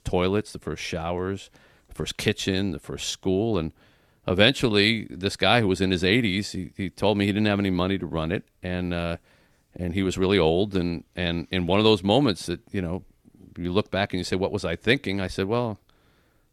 toilets, the first showers, the first kitchen, the first school, and eventually this guy who was in his 80s. He, he told me he didn't have any money to run it, and uh, and he was really old. And, and in one of those moments that you know, you look back and you say, "What was I thinking?" I said, "Well,